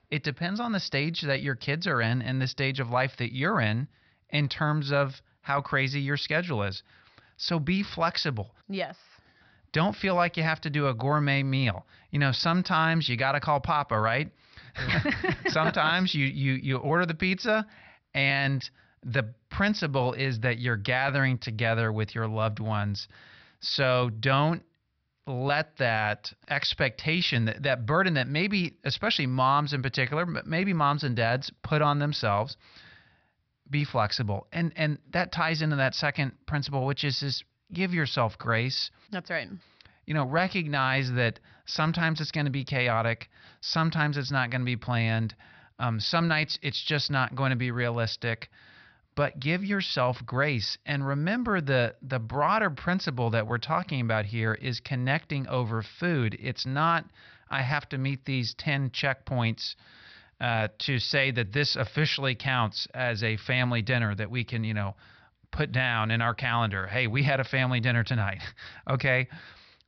it depends on the stage that your kids are in and the stage of life that you're in in terms of how crazy your schedule is. So be flexible. Yes. Don't feel like you have to do a gourmet meal. You know, sometimes you got to call Papa, right? sometimes you, you you order the pizza. And the principle is that you're gathering together with your loved ones. So don't let that expectation, that, that burden, that maybe, especially moms in particular, maybe moms and dads, put on themselves. Be flexible, and and that ties into that second principle, which is just give yourself grace. That's right. You know, recognize that sometimes it's going to be chaotic, sometimes it's not going to be planned. Um, some nights it's just not going to be realistic. But give yourself grace, and remember the the broader principle that we're talking about here is connecting over food. It's not I have to meet these ten checkpoints. Uh, to say that this officially counts as a family dinner that we can, you know, put down in our calendar. Hey, we had a family dinner tonight. okay.